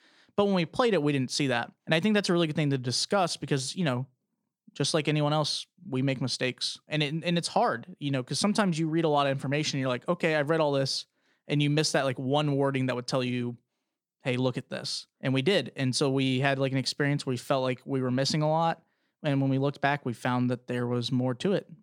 but when we played it, we didn't see that. And I think that's a really good thing to discuss because you know, just like anyone else, we make mistakes, and it, and it's hard, you know, because sometimes you read a lot of information, and you're like, okay, I've read all this, and you miss that like one wording that would tell you. Hey, look at this. And we did. And so we had like an experience where we felt like we were missing a lot, and when we looked back, we found that there was more to it.